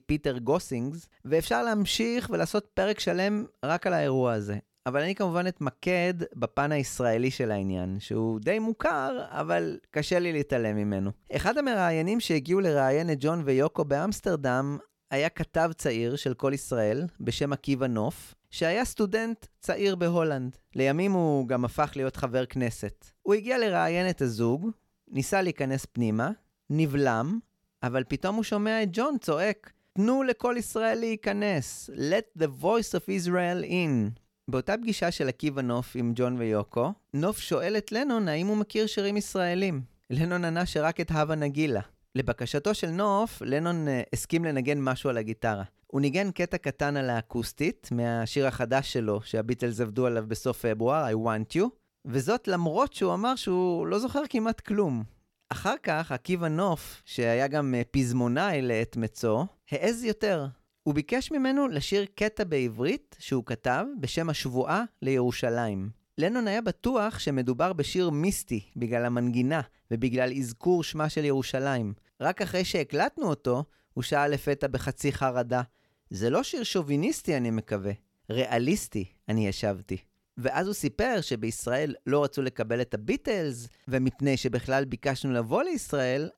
פיטר גוסינגס, ואפשר להמשיך ולעשות פרק שלם רק על האירוע הזה. אבל אני כמובן אתמקד בפן הישראלי של העניין, שהוא די מוכר, אבל קשה לי להתעלם ממנו. אחד המראיינים שהגיעו לראיין את ג'ון ויוקו באמסטרדם, היה כתב צעיר של כל ישראל בשם עקיבא נוף, שהיה סטודנט צעיר בהולנד. לימים הוא גם הפך להיות חבר כנסת. הוא הגיע לראיין את הזוג, ניסה להיכנס פנימה, נבלם, אבל פתאום הוא שומע את ג'ון צועק, תנו לכל ישראל להיכנס, let the voice of Israel in. באותה פגישה של עקיבא נוף עם ג'ון ויוקו, נוף שואל את לנון האם הוא מכיר שירים ישראלים. לנון ענה שרק את הווה נגילה. לבקשתו של נוף, לנון הסכים לנגן משהו על הגיטרה. הוא ניגן קטע קטן על האקוסטית מהשיר החדש שלו, שהביטלס עבדו עליו בסוף פברואר, I want you, וזאת למרות שהוא אמר שהוא לא זוכר כמעט כלום. אחר כך, עקיבא נוף, שהיה גם פזמונאי לעת מצו, העז יותר. הוא ביקש ממנו לשיר קטע בעברית שהוא כתב בשם השבועה לירושלים. לנון היה בטוח שמדובר בשיר מיסטי בגלל המנגינה ובגלל אזכור שמה של ירושלים. רק אחרי שהקלטנו אותו, הוא שאל לפתע בחצי חרדה. זה לא שיר שוביניסטי אני מקווה, ריאליסטי אני ישבתי. ואז הוא סיפר שבישראל לא רצו לקבל את הביטלס, ומפני שבכלל ביקשנו לבוא לישראל,